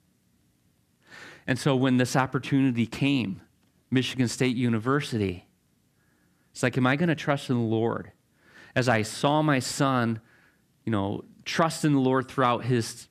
and so when this opportunity came michigan state university it's like am i going to trust in the lord as i saw my son you know trust in the lord throughout his